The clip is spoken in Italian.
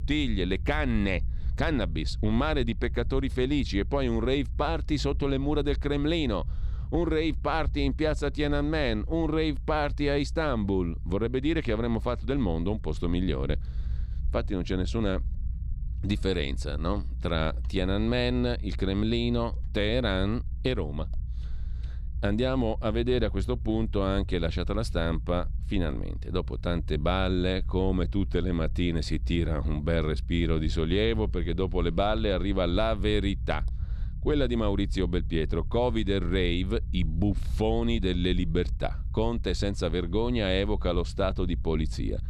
le canne, cannabis, un mare di peccatori felici e poi un rave party sotto le mura del Cremlino. Un rave party in piazza Tiananmen, un rave party a Istanbul, vorrebbe dire che avremmo fatto del mondo un posto migliore. Infatti, non c'è nessuna differenza no? tra Tiananmen, il Cremlino, Teheran e Roma. Andiamo a vedere a questo punto anche lasciata la stampa, finalmente, dopo tante balle, come tutte le mattine si tira un bel respiro di sollievo, perché dopo le balle arriva la verità. Quella di Maurizio Belpietro, Covid e rave, i buffoni delle libertà. Conte senza vergogna evoca lo stato di polizia.